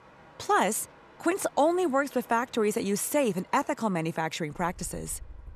Plus, Quince only works with factories that use safe and ethical manufacturing practices.